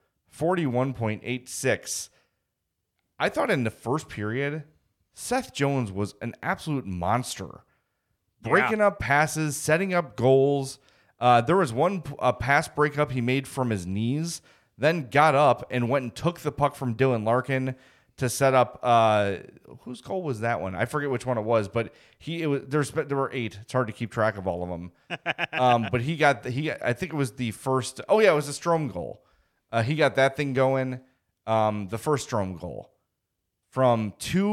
one point eight six. I thought in the first period, Seth Jones was an absolute monster, breaking yeah. up passes, setting up goals. Uh, there was one a pass breakup he made from his knees, then got up and went and took the puck from Dylan Larkin to set up uh, whose goal was that one? I forget which one it was, but he it was, there, was, there were eight. It's hard to keep track of all of them. um, but he got the, he got, I think it was the first. Oh yeah, it was a Strom goal. Uh, he got that thing going, um, the first Strom goal. From two